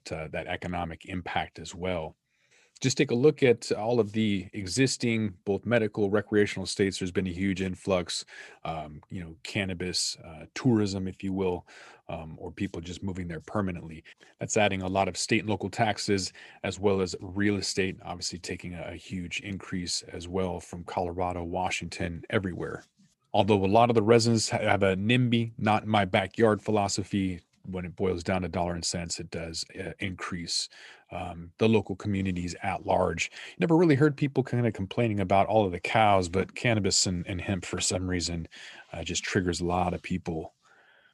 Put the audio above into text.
uh, that economic impact as well. Just take a look at all of the existing, both medical recreational states. There's been a huge influx, um, you know, cannabis uh, tourism, if you will, um, or people just moving there permanently. That's adding a lot of state and local taxes, as well as real estate. Obviously, taking a huge increase as well from Colorado, Washington, everywhere. Although a lot of the residents have a "Nimby, not in my backyard" philosophy. When it boils down to dollar and cents, it does increase um, the local communities at large. Never really heard people kind of complaining about all of the cows, but cannabis and, and hemp, for some reason, uh, just triggers a lot of people.